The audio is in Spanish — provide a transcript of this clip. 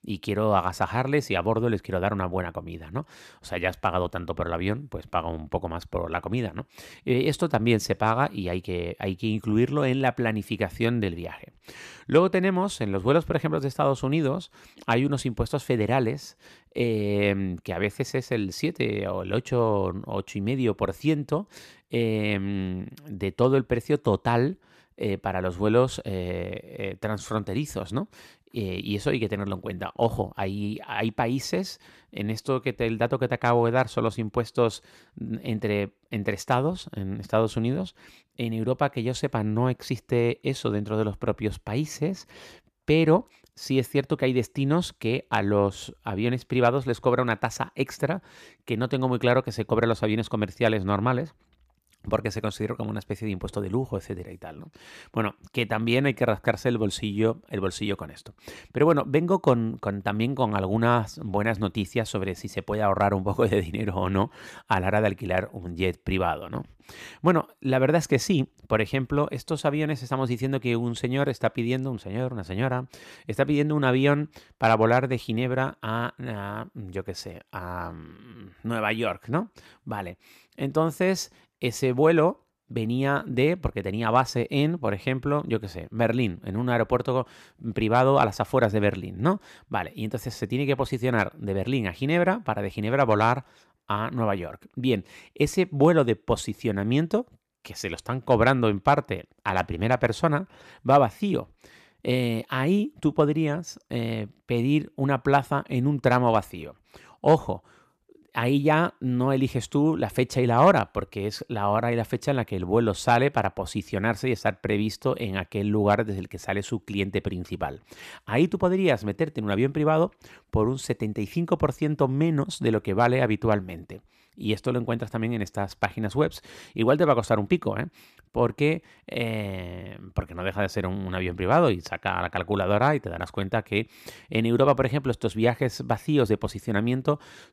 y quiero agasajarles y a bordo les quiero dar una buena comida, ¿no? O sea, ya has pagado tanto por el avión, pues paga un poco más por la comida, ¿no? Esto también se paga y hay que, hay que incluirlo en la planificación del viaje. Luego tenemos en los vuelos, por ejemplo, de Estados Unidos, hay unos impuestos federales eh, que a veces es el 7 o el 8 o 8,5% eh, de todo el precio total. Eh, para los vuelos eh, eh, transfronterizos, ¿no? Eh, y eso hay que tenerlo en cuenta. Ojo, hay, hay países, en esto que te, el dato que te acabo de dar son los impuestos entre, entre estados, en Estados Unidos, en Europa, que yo sepa, no existe eso dentro de los propios países, pero sí es cierto que hay destinos que a los aviones privados les cobra una tasa extra, que no tengo muy claro que se cobre a los aviones comerciales normales, porque se consideró como una especie de impuesto de lujo, etcétera, y tal, ¿no? Bueno, que también hay que rascarse el bolsillo, el bolsillo con esto. Pero bueno, vengo con, con también con algunas buenas noticias sobre si se puede ahorrar un poco de dinero o no a la hora de alquilar un jet privado, ¿no? Bueno, la verdad es que sí. Por ejemplo, estos aviones estamos diciendo que un señor está pidiendo, un señor, una señora, está pidiendo un avión para volar de Ginebra a. a yo qué sé, a, a, a, a Nueva York, ¿no? Vale. Entonces. Ese vuelo venía de, porque tenía base en, por ejemplo, yo qué sé, Berlín, en un aeropuerto privado a las afueras de Berlín, ¿no? Vale, y entonces se tiene que posicionar de Berlín a Ginebra para de Ginebra volar a Nueva York. Bien, ese vuelo de posicionamiento, que se lo están cobrando en parte a la primera persona, va vacío. Eh, ahí tú podrías eh, pedir una plaza en un tramo vacío. Ojo. Ahí ya no eliges tú la fecha y la hora, porque es la hora y la fecha en la que el vuelo sale para posicionarse y estar previsto en aquel lugar desde el que sale su cliente principal. Ahí tú podrías meterte en un avión privado por un 75% menos de lo que vale habitualmente. Y esto lo encuentras también en estas páginas web. Igual te va a costar un pico, ¿eh? Porque, eh, porque no deja de ser un, un avión privado y saca la calculadora y te darás cuenta que en Europa, por ejemplo, estos viajes vacíos de posicionamiento